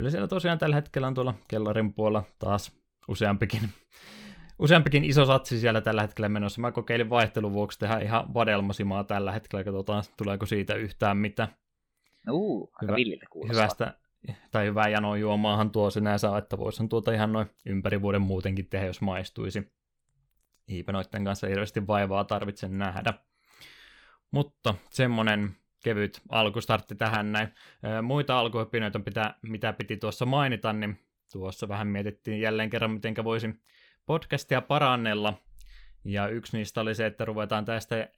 siellä tosiaan tällä hetkellä on tuolla kellarin puolella taas useampikin useampikin iso satsi siellä tällä hetkellä menossa. Mä kokeilin vaihtelun vuoksi tehdä ihan vadelmasimaa tällä hetkellä, katsotaan, tuleeko siitä yhtään mitä. Uu, no, hyvä, aika Hyvästä, tai hyvää janoa juomaahan tuo sinänsä, saa, että voisin tuota ihan noin ympäri vuoden muutenkin tehdä, jos maistuisi. Hiipä noitten kanssa hirveästi vaivaa tarvitse nähdä. Mutta semmonen kevyt alkustartti tähän näin. Muita alkuopinoita, mitä piti tuossa mainita, niin tuossa vähän mietittiin jälleen kerran, miten voisin podcastia parannella, ja yksi niistä oli se, että ruvetaan tästä